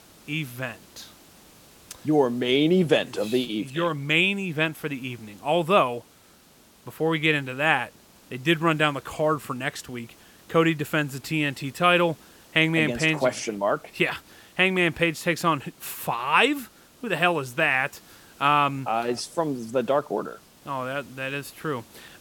event. Your main event of the evening. Your main event for the evening. Although, before we get into that, they did run down the card for next week. Cody defends the TNT title. Hangman Page? Question mark. Yeah, Hangman Page takes on five. Who the hell is that? Um, uh, it's from the Dark Order. Oh, that that is true.